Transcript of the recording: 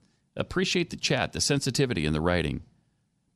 Appreciate the chat, the sensitivity, and the writing.